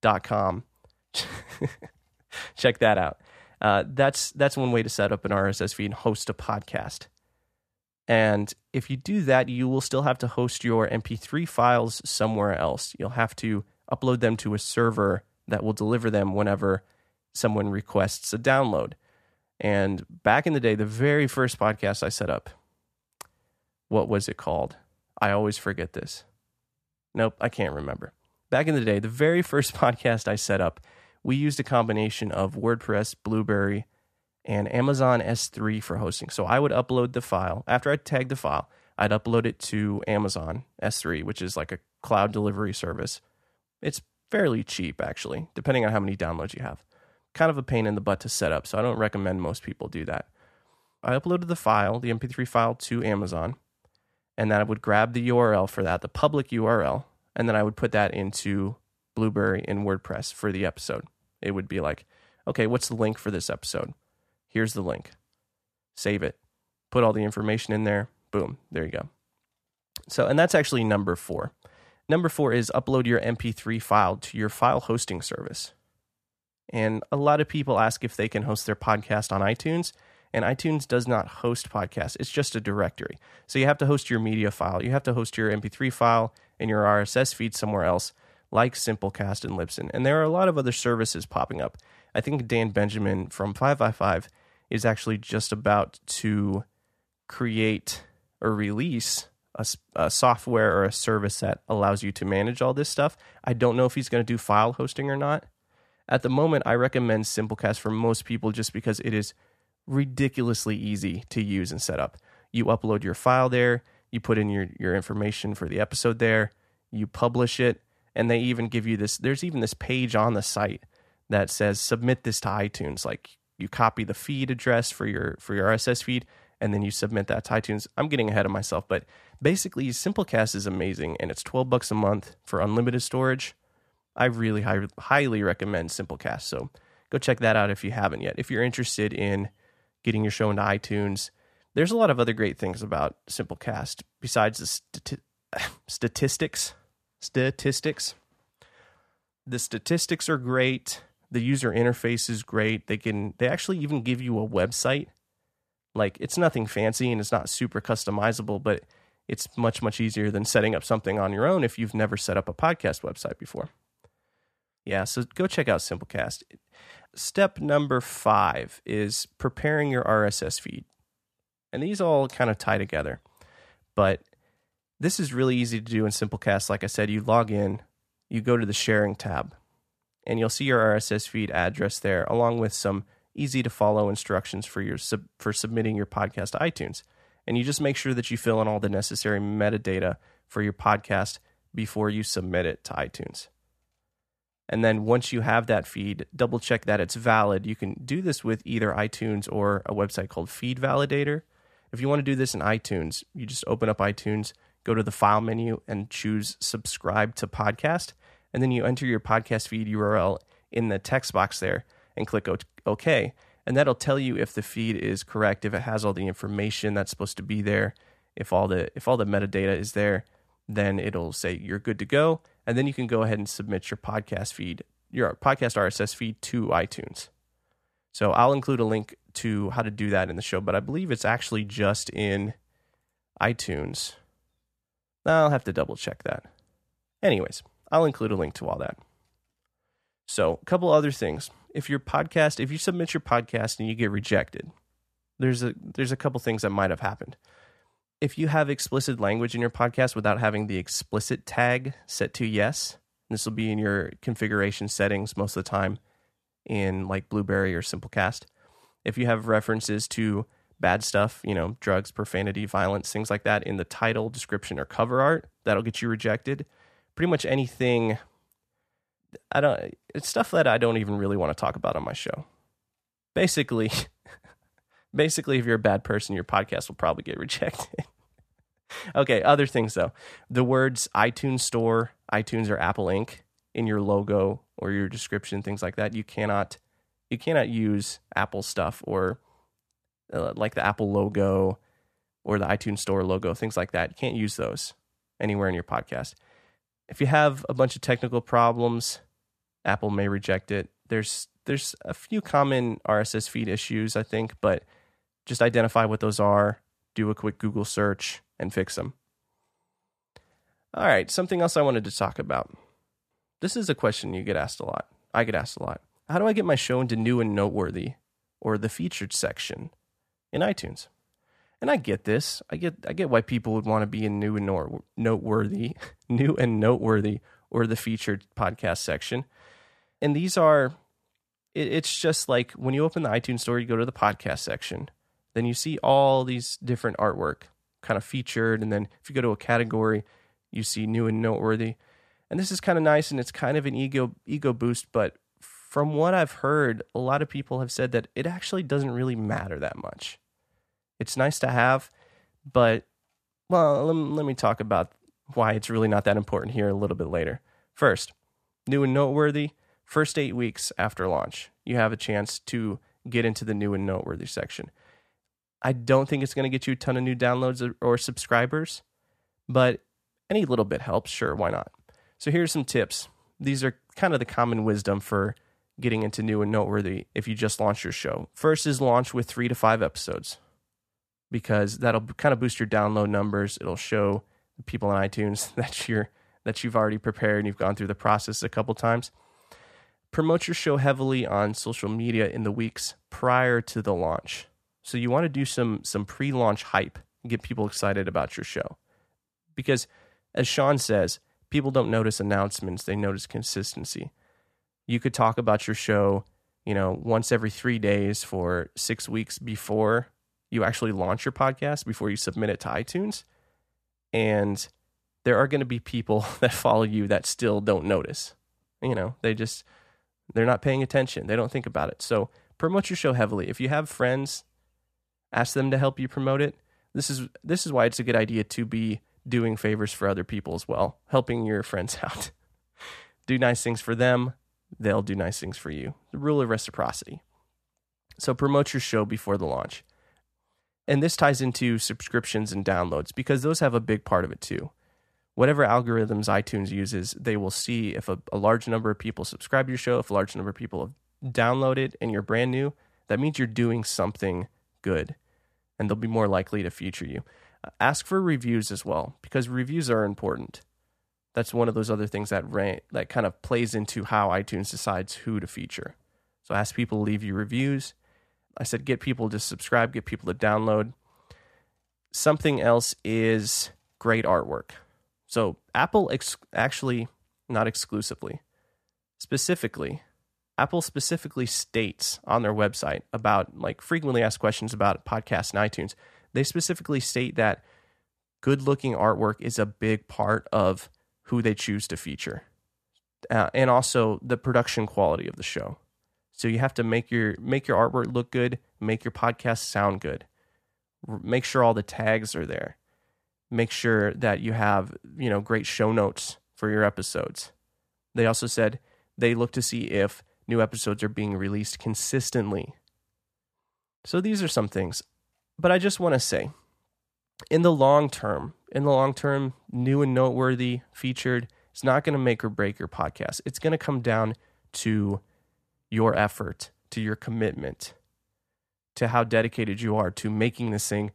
check that out. Uh, that's that's one way to set up an rss feed and host a podcast and if you do that you will still have to host your mp3 files somewhere else you'll have to upload them to a server that will deliver them whenever someone requests a download and back in the day the very first podcast i set up what was it called i always forget this nope i can't remember back in the day the very first podcast i set up we used a combination of WordPress, Blueberry, and Amazon S3 for hosting. So I would upload the file. After I tagged the file, I'd upload it to Amazon S3, which is like a cloud delivery service. It's fairly cheap, actually, depending on how many downloads you have. Kind of a pain in the butt to set up. So I don't recommend most people do that. I uploaded the file, the MP3 file, to Amazon. And then I would grab the URL for that, the public URL. And then I would put that into Blueberry and WordPress for the episode it would be like okay what's the link for this episode here's the link save it put all the information in there boom there you go so and that's actually number four number four is upload your mp3 file to your file hosting service and a lot of people ask if they can host their podcast on itunes and itunes does not host podcasts it's just a directory so you have to host your media file you have to host your mp3 file and your rss feed somewhere else like Simplecast and Libsyn. And there are a lot of other services popping up. I think Dan Benjamin from 555 is actually just about to create or release a, a software or a service that allows you to manage all this stuff. I don't know if he's going to do file hosting or not. At the moment, I recommend Simplecast for most people just because it is ridiculously easy to use and set up. You upload your file there, you put in your, your information for the episode there, you publish it and they even give you this there's even this page on the site that says submit this to iTunes like you copy the feed address for your for your RSS feed and then you submit that to iTunes I'm getting ahead of myself but basically Simplecast is amazing and it's 12 bucks a month for unlimited storage I really high, highly recommend Simplecast so go check that out if you haven't yet if you're interested in getting your show into iTunes there's a lot of other great things about Simplecast besides the stati- statistics Statistics. The statistics are great. The user interface is great. They can, they actually even give you a website. Like it's nothing fancy and it's not super customizable, but it's much, much easier than setting up something on your own if you've never set up a podcast website before. Yeah. So go check out Simplecast. Step number five is preparing your RSS feed. And these all kind of tie together. But this is really easy to do in Simplecast. Like I said, you log in, you go to the sharing tab, and you'll see your RSS feed address there along with some easy-to-follow instructions for your for submitting your podcast to iTunes. And you just make sure that you fill in all the necessary metadata for your podcast before you submit it to iTunes. And then once you have that feed, double-check that it's valid. You can do this with either iTunes or a website called Feed Validator. If you want to do this in iTunes, you just open up iTunes go to the file menu and choose subscribe to podcast and then you enter your podcast feed URL in the text box there and click okay and that'll tell you if the feed is correct if it has all the information that's supposed to be there if all the if all the metadata is there then it'll say you're good to go and then you can go ahead and submit your podcast feed your podcast RSS feed to iTunes so I'll include a link to how to do that in the show but I believe it's actually just in iTunes i'll have to double check that anyways i'll include a link to all that so a couple other things if your podcast if you submit your podcast and you get rejected there's a there's a couple things that might have happened if you have explicit language in your podcast without having the explicit tag set to yes this will be in your configuration settings most of the time in like blueberry or simplecast if you have references to bad stuff, you know, drugs, profanity, violence, things like that in the title, description or cover art, that'll get you rejected. Pretty much anything I don't it's stuff that I don't even really want to talk about on my show. Basically, basically if you're a bad person, your podcast will probably get rejected. okay, other things though. The words iTunes Store, iTunes or Apple Inc in your logo or your description, things like that, you cannot you cannot use Apple stuff or like the Apple logo or the iTunes Store logo, things like that. You can't use those anywhere in your podcast. If you have a bunch of technical problems, Apple may reject it. There's, there's a few common RSS feed issues, I think, but just identify what those are, do a quick Google search and fix them. All right, something else I wanted to talk about. This is a question you get asked a lot. I get asked a lot. How do I get my show into new and noteworthy or the featured section? in iTunes. And I get this, I get I get why people would want to be in new and noteworthy, new and noteworthy or the featured podcast section. And these are it, it's just like when you open the iTunes store you go to the podcast section, then you see all these different artwork kind of featured and then if you go to a category, you see new and noteworthy. And this is kind of nice and it's kind of an ego ego boost, but from what I've heard, a lot of people have said that it actually doesn't really matter that much. It's nice to have, but well, let me talk about why it's really not that important here a little bit later. First, new and noteworthy, first eight weeks after launch, you have a chance to get into the new and noteworthy section. I don't think it's gonna get you a ton of new downloads or subscribers, but any little bit helps. Sure, why not? So here's some tips. These are kind of the common wisdom for getting into new and noteworthy if you just launch your show. First is launch with three to five episodes. Because that'll kind of boost your download numbers. It'll show people on iTunes that you're that you've already prepared and you've gone through the process a couple times. Promote your show heavily on social media in the weeks prior to the launch. So you want to do some some pre-launch hype, and get people excited about your show. Because, as Sean says, people don't notice announcements; they notice consistency. You could talk about your show, you know, once every three days for six weeks before you actually launch your podcast before you submit it to iTunes and there are going to be people that follow you that still don't notice you know they just they're not paying attention they don't think about it so promote your show heavily if you have friends ask them to help you promote it this is this is why it's a good idea to be doing favors for other people as well helping your friends out do nice things for them they'll do nice things for you the rule of reciprocity so promote your show before the launch and this ties into subscriptions and downloads because those have a big part of it too whatever algorithms itunes uses they will see if a, a large number of people subscribe to your show if a large number of people have downloaded and you're brand new that means you're doing something good and they'll be more likely to feature you ask for reviews as well because reviews are important that's one of those other things that ran, that kind of plays into how itunes decides who to feature so ask people to leave you reviews I said get people to subscribe, get people to download. Something else is great artwork. So, Apple ex- actually not exclusively. Specifically, Apple specifically states on their website about like frequently asked questions about podcasts and iTunes, they specifically state that good-looking artwork is a big part of who they choose to feature. Uh, and also the production quality of the show. So you have to make your make your artwork look good, make your podcast sound good. R- make sure all the tags are there. Make sure that you have, you know, great show notes for your episodes. They also said they look to see if new episodes are being released consistently. So these are some things. But I just want to say in the long term, in the long term, new and noteworthy featured it's not going to make or break your podcast. It's going to come down to Your effort to your commitment to how dedicated you are to making this thing